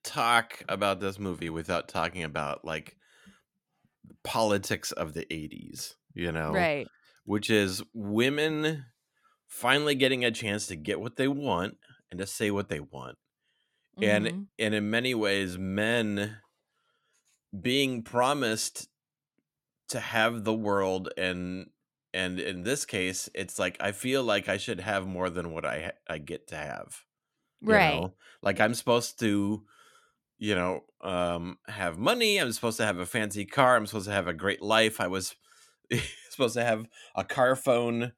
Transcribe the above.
talk about this movie without talking about like the politics of the 80s you know right which is women finally getting a chance to get what they want and to say what they want mm-hmm. and and in many ways men being promised to have the world and and in this case, it's like I feel like I should have more than what I ha- I get to have, you right? Know? Like I'm supposed to, you know, um, have money. I'm supposed to have a fancy car. I'm supposed to have a great life. I was supposed to have a car phone,